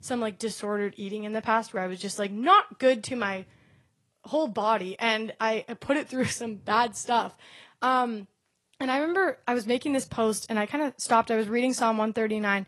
some like disordered eating in the past where I was just like not good to my whole body and I, I put it through some bad stuff um and I remember I was making this post and I kind of stopped I was reading Psalm 139